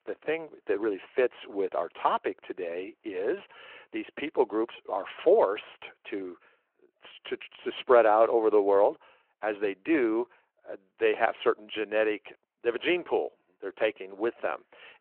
the thing that really fits with our topic today is these people groups are forced to to, to spread out over the world as they do, uh, they have certain genetic, they have a gene pool they're taking with them.